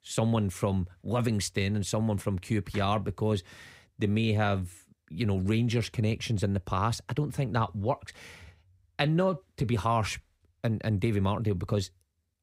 someone from Livingston and someone from QPR because they may have, you know, Rangers connections in the past. I don't think that works. And not to be harsh, and and Davey Martindale,